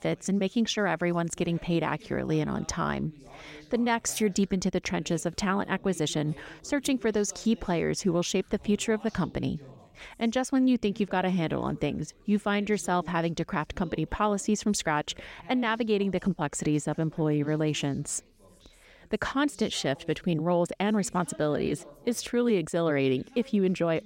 and making sure everyone's getting paid accurately and on time. The next, you're deep into the trenches of talent acquisition, searching for those key players who will shape the future of the company. And just when you think you've got a handle on things, you find yourself having to craft company policies from scratch and navigating the complexities of employee relations. The constant shift between roles and responsibilities is truly exhilarating if you enjoy